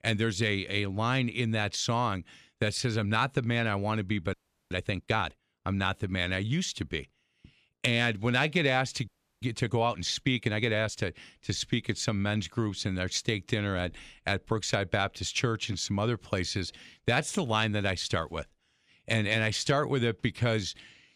and there's a, a line in that song that says, i'm not the man i want to be, but i thank god. i'm not the man i used to be. And when I get asked to get to go out and speak, and I get asked to, to speak at some men's groups and their steak dinner at, at Brookside Baptist Church and some other places, that's the line that I start with. And, and I start with it because,